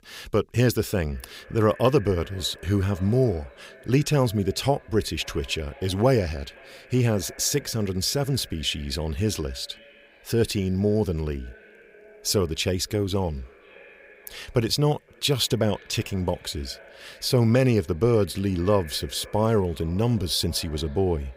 but here's the thing, there are other birders who have more. Lee tells me the top British Twitcher is way ahead; he has six hundred seven species on his list, thirteen more than Lee. So the chase goes on. But it's not just about ticking boxes. So many of the birds Lee loves have spiralled in numbers since he was a boy.